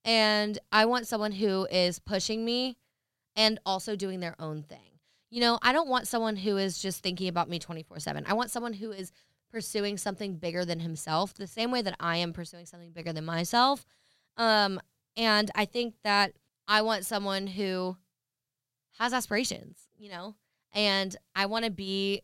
And I want someone who is pushing me and also doing their own thing. You know, I don't want someone who is just thinking about me 24 7. I want someone who is pursuing something bigger than himself, the same way that I am pursuing something bigger than myself. Um, and I think that. I want someone who has aspirations, you know? And I wanna be